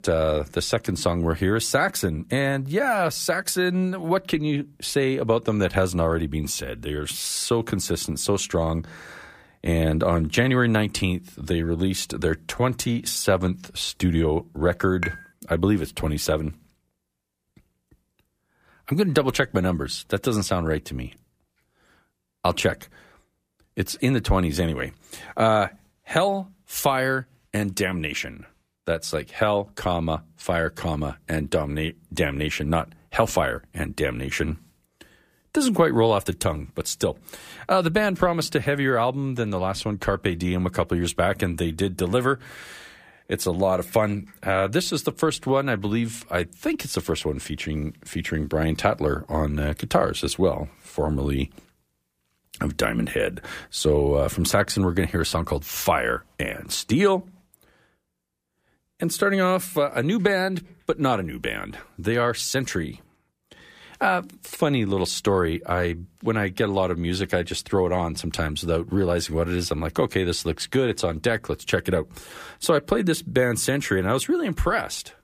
uh, the second song we're we'll here is saxon and yeah saxon what can you say about them that hasn't already been said they are so consistent so strong and on january 19th they released their 27th studio record i believe it's 27 I'm going to double-check my numbers. That doesn't sound right to me. I'll check. It's in the 20s anyway. Uh, hell, fire, and damnation. That's like hell, comma fire, comma and domina- damnation, not hellfire and damnation. Doesn't quite roll off the tongue, but still. Uh, the band promised a heavier album than the last one, Carpe Diem, a couple years back, and they did deliver. It's a lot of fun. Uh, this is the first one, I believe. I think it's the first one featuring, featuring Brian Tatler on uh, guitars as well, formerly of Diamond Head. So, uh, from Saxon, we're going to hear a song called Fire and Steel. And starting off, uh, a new band, but not a new band. They are Sentry. A uh, funny little story. I when I get a lot of music, I just throw it on sometimes without realizing what it is. I'm like, okay, this looks good. It's on deck. Let's check it out. So I played this band Century, and I was really impressed.